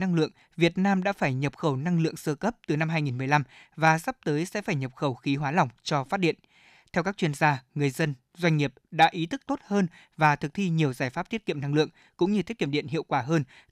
lượng, Việt Nam đã phải nhập khẩu năng lượng sơ cấp từ năm 2015 và sắp tới sẽ phải nhập khẩu khí hóa lỏng cho phát điện. Theo các chuyên gia, người dân, doanh nghiệp đã ý thức tốt hơn và thực thi nhiều giải pháp tiết kiệm năng lượng cũng như tiết kiệm điện hiệu quả hơn